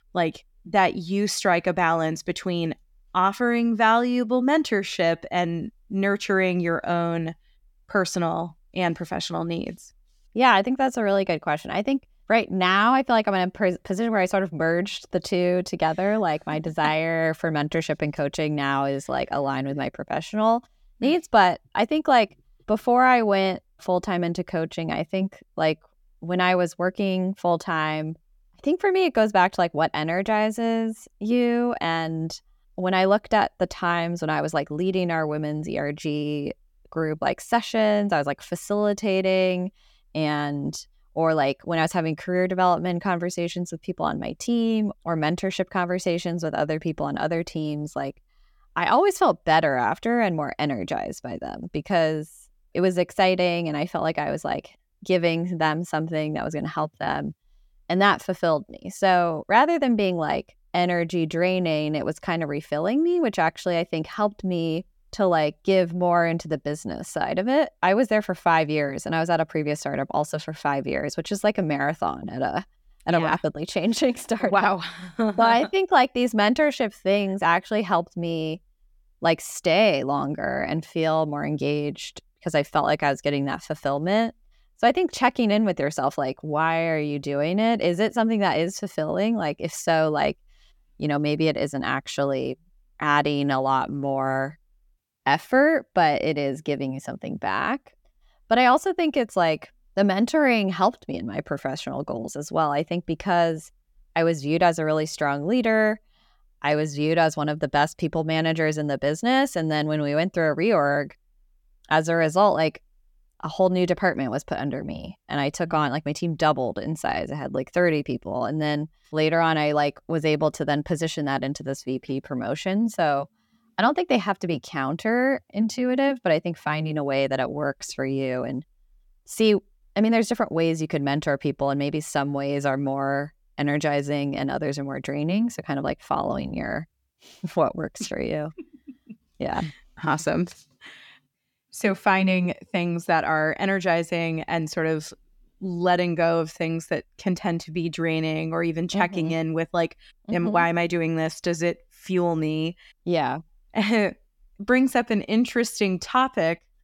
like that you strike a balance between offering valuable mentorship and nurturing your own personal and professional needs. Yeah, I think that's a really good question. I think right now I feel like I'm in a position where I sort of merged the two together, like my desire for mentorship and coaching now is like aligned with my professional needs, but I think like before I went full-time into coaching, I think like when I was working full-time I think for me it goes back to like what energizes you and when I looked at the times when I was like leading our women's ERG group like sessions, I was like facilitating and or like when I was having career development conversations with people on my team or mentorship conversations with other people on other teams, like I always felt better after and more energized by them because it was exciting and I felt like I was like giving them something that was gonna help them. And that fulfilled me. So rather than being like energy draining, it was kind of refilling me, which actually I think helped me to like give more into the business side of it. I was there for five years and I was at a previous startup also for five years, which is like a marathon at a at yeah. a rapidly changing startup. Wow. Well, so I think like these mentorship things actually helped me like stay longer and feel more engaged because I felt like I was getting that fulfillment. So, I think checking in with yourself, like, why are you doing it? Is it something that is fulfilling? Like, if so, like, you know, maybe it isn't actually adding a lot more effort, but it is giving you something back. But I also think it's like the mentoring helped me in my professional goals as well. I think because I was viewed as a really strong leader, I was viewed as one of the best people managers in the business. And then when we went through a reorg, as a result, like, a whole new department was put under me and i took on like my team doubled in size i had like 30 people and then later on i like was able to then position that into this vp promotion so i don't think they have to be counterintuitive but i think finding a way that it works for you and see i mean there's different ways you could mentor people and maybe some ways are more energizing and others are more draining so kind of like following your what works for you yeah awesome so finding things that are energizing and sort of letting go of things that can tend to be draining or even checking mm-hmm. in with like, mm-hmm. am, why am I doing this? Does it fuel me? Yeah. Brings up an interesting topic